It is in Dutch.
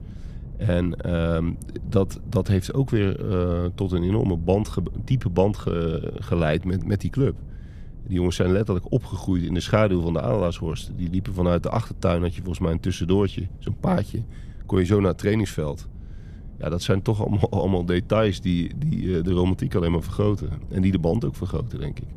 En uh, dat, dat heeft ook weer uh, tot een enorme type band, ge- diepe band ge- geleid met, met die club. Die jongens zijn letterlijk opgegroeid in de schaduw van de Adelaarshorst. Die liepen vanuit de achtertuin, had je volgens mij een tussendoortje, zo'n paadje. Kon je zo naar het trainingsveld. Ja, dat zijn toch allemaal, allemaal details die, die uh, de romantiek alleen maar vergroten. En die de band ook vergroten, denk ik.